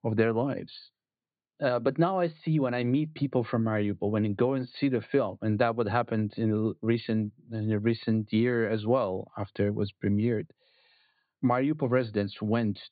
of their lives uh, but now i see when i meet people from mariupol when i go and see the film and that what happened in the recent, in recent year as well after it was premiered mariupol residents went